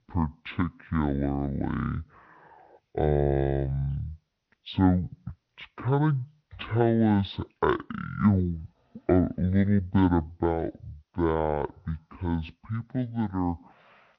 particularly, um, so to kind of tell us a, you know a little bit about that because people that are